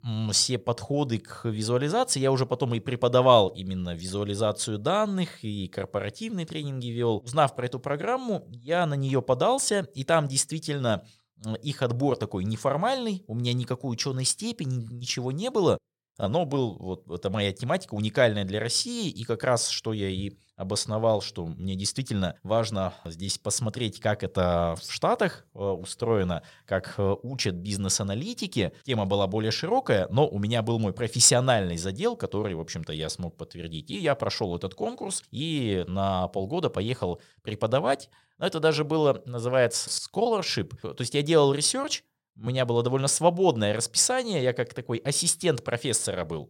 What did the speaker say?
м, все подходы к визуализации я уже потом и преподавал именно визуализацию данных и корпоративные тренинги вел узнав про эту программу я на нее подался и там действительно их отбор такой неформальный у меня никакой ученой степени ничего не было оно было вот это моя тематика уникальная для России и как раз что я и обосновал, что мне действительно важно здесь посмотреть, как это в Штатах э, устроено, как э, учат бизнес-аналитики. Тема была более широкая, но у меня был мой профессиональный задел, который, в общем-то, я смог подтвердить. И я прошел этот конкурс и на полгода поехал преподавать. Это даже было называется scholarship, то есть я делал ресерч у меня было довольно свободное расписание, я как такой ассистент профессора был,